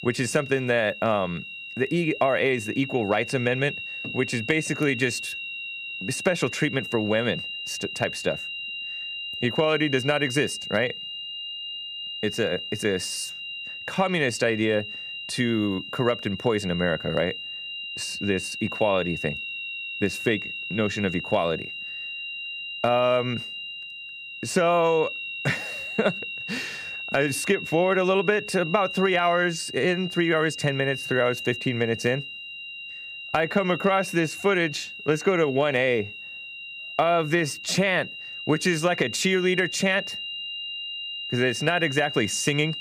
which is something that um, the ERA is the Equal Rights Amendment, which is basically just special treatment for women st- type stuff. Equality does not exist, right? It's a it's a communist idea to corrupt and poison America, right? S- this equality thing, this fake notion of equality. Um, so. I skip forward a little bit, to about three hours in. Three hours, ten minutes. Three hours, fifteen minutes in. I come across this footage. Let's go to one A of this chant, which is like a cheerleader chant, because it's not exactly singing.